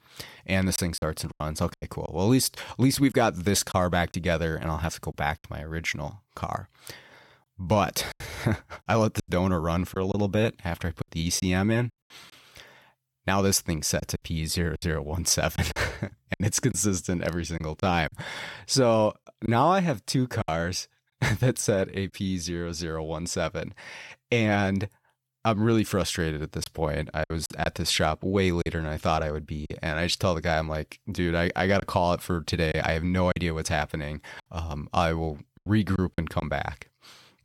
and this thing starts and runs okay cool well at least at least we've got this car back together and i'll have to go back to my original car but I let this donor run for a little bit after I put the ECM in. Now this thing's set to P0017 and it's consistent every single time. So now I have two cars that set a P0017. And I'm really frustrated at this point. I was at this shop way later than I thought I would be. And I just tell the guy, I'm like, dude, I, I got to call it for today. I have no idea what's happening. Um, I will regroup and come back.